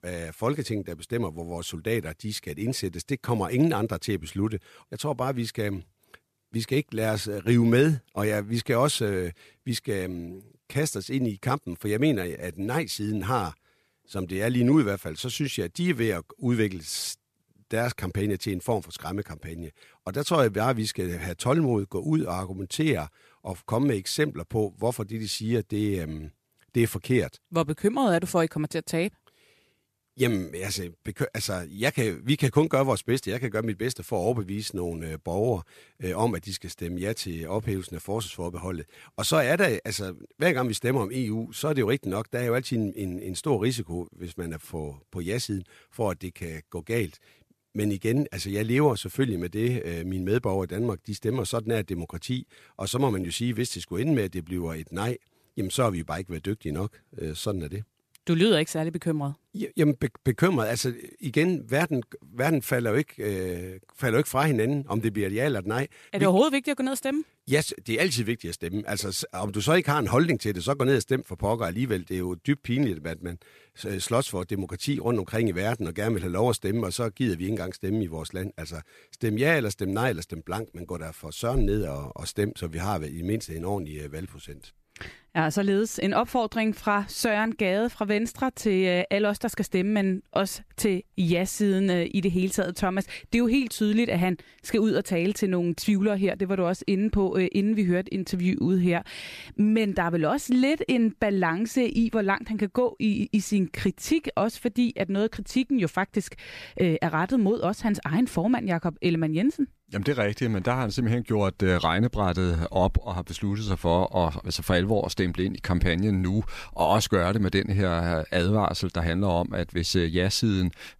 Folketinget, der bestemmer, hvor vores soldater de skal indsættes. Det kommer ingen andre til at beslutte. Jeg tror bare, at vi skal... Vi skal ikke lade os rive med, og ja, vi skal også vi skal kaste os ind i kampen, for jeg mener, at nej-siden har som det er lige nu i hvert fald, så synes jeg, at de er ved at udvikle deres kampagne til en form for skræmme Og der tror jeg bare, at vi skal have tålmodighed, gå ud og argumentere og komme med eksempler på, hvorfor de, de siger, at det, det er forkert. Hvor bekymret er du for, at I kommer til at tabe? Jamen altså, altså jeg kan, vi kan kun gøre vores bedste, jeg kan gøre mit bedste for at overbevise nogle øh, borgere øh, om, at de skal stemme ja til ophævelsen af forsvarsforbeholdet. Og så er der, altså hver gang vi stemmer om EU, så er det jo rigtigt nok, der er jo altid en, en, en stor risiko, hvis man er for, på ja-siden, for at det kan gå galt. Men igen, altså jeg lever selvfølgelig med det, øh, mine medborgere i Danmark, de stemmer, sådan er demokrati. Og så må man jo sige, hvis det skulle ende med, at det bliver et nej, jamen så har vi jo bare ikke været dygtige nok, øh, sådan er det. Du lyder ikke særlig bekymret. Jamen, be- bekymret. Altså, igen, verden, verden falder, jo ikke, øh, falder jo ikke fra hinanden, om det bliver ja eller nej. Er det vi... overhovedet vigtigt at gå ned og stemme? Ja, yes, det er altid vigtigt at stemme. Altså, om du så ikke har en holdning til det, så gå ned og stem for pokker alligevel. Det er jo dybt pinligt, at man slås for demokrati rundt omkring i verden og gerne vil have lov at stemme, og så gider vi ikke engang stemme i vores land. Altså, stem ja eller stem nej eller stem blank, men går der for søren ned og, og stem, så vi har vel, i mindst en ordentlig valgprocent. Ja, ledes en opfordring fra Søren Gade fra Venstre til øh, alle os, der skal stemme, men også til ja-siden øh, i det hele taget, Thomas. Det er jo helt tydeligt, at han skal ud og tale til nogle tvivlere her. Det var du også inde på, øh, inden vi hørte interviewet her. Men der er vel også lidt en balance i, hvor langt han kan gå i, i sin kritik, også fordi at noget af kritikken jo faktisk øh, er rettet mod også hans egen formand, Jakob Ellemann Jensen. Jamen det er rigtigt, men der har han simpelthen gjort øh, regnebrættet op og har besluttet sig for at, så for alvor ind i kampagnen nu, og også gøre det med den her advarsel, der handler om, at hvis ja